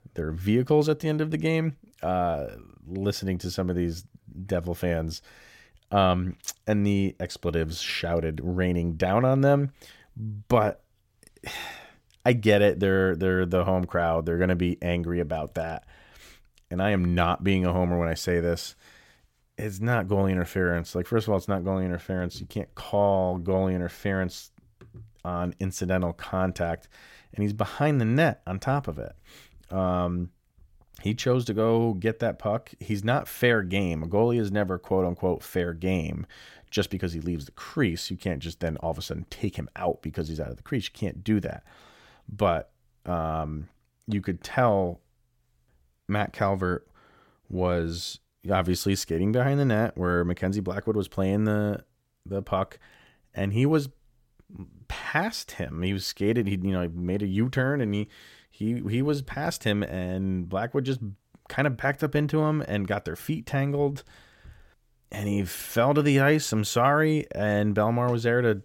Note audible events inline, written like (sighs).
their vehicles at the end of the game, uh, listening to some of these devil fans, um, and the expletives shouted raining down on them, but. (sighs) I get it. They're they're the home crowd. They're gonna be angry about that. And I am not being a homer when I say this. It's not goalie interference. Like first of all, it's not goalie interference. You can't call goalie interference on incidental contact. And he's behind the net on top of it. Um, he chose to go get that puck. He's not fair game. A goalie is never quote unquote fair game. Just because he leaves the crease, you can't just then all of a sudden take him out because he's out of the crease. You can't do that. But um, you could tell Matt Calvert was obviously skating behind the net, where Mackenzie Blackwood was playing the the puck, and he was past him. He was skated. He you know he made a U turn, and he, he he was past him, and Blackwood just kind of backed up into him and got their feet tangled, and he fell to the ice. I'm sorry, and Belmar was there to